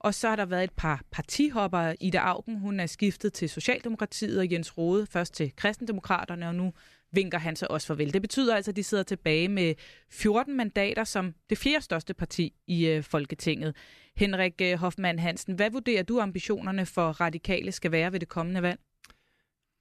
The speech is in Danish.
Og så har der været et par partihopper i det Augen. Hun er skiftet til Socialdemokratiet og Jens Rode, først til Kristendemokraterne og nu vinker han så også farvel. Det betyder altså, at de sidder tilbage med 14 mandater som det fjerde største parti i Folketinget. Henrik Hoffmann-Hansen, hvad vurderer du, ambitionerne for radikale skal være ved det kommende valg?